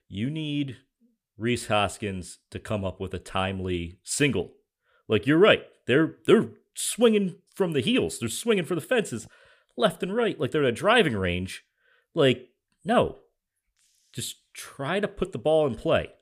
you need Reese Hoskins to come up with a timely single like you're right they're they're swinging from the heels they're swinging for the fences left and right like they're at a driving range like no just try to put the ball in play